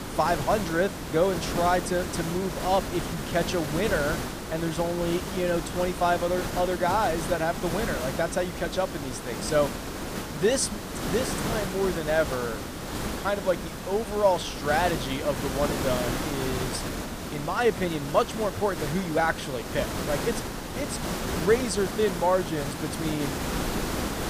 500th. Go and try to to move up if you catch a winner, and there's only you know 25 other other guys that have the winner. Like that's how you catch up in these things. So this this time more than ever, kind of like the overall strategy of the one and done is, in my opinion, much more important than who you actually pick. Like it's it's razor thin margins between.